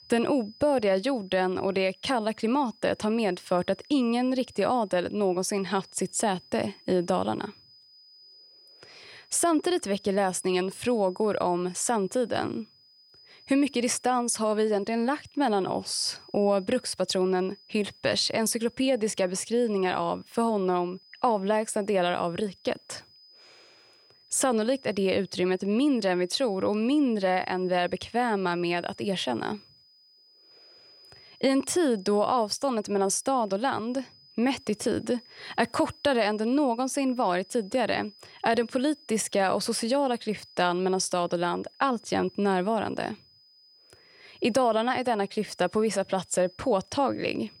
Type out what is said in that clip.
Den obördiga jorden och det kalla klimatet har medfört att ingen riktig adel någonsin haft sitt säte i Dalarna. Samtidigt väcker läsningen frågor om samtiden. Hur mycket distans har vi egentligen lagt mellan oss och brukspatronen Hülpers encyklopediska beskrivningar av för honom avlägsna delar av riket? Sannolikt är det utrymmet mindre än vi tror och mindre än vi är bekväma med att erkänna. I en tid då avståndet mellan stad och land, mätt i tid är kortare än det någonsin varit tidigare är den politiska och sociala klyftan mellan stad och land alltjämt närvarande. I Dalarna är denna klyfta på vissa platser påtaglig